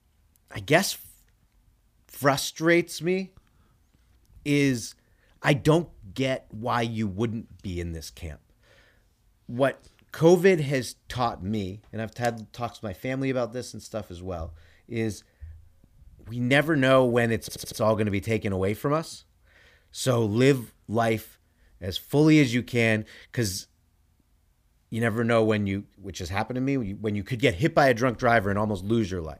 I guess frustrates me is I don't get why you wouldn't be in this camp. What COVID has taught me, and I've had talks with my family about this and stuff as well, is we never know when it's all going to be taken away from us. So, live life as fully as you can because you never know when you which has happened to me when you, when you could get hit by a drunk driver and almost lose your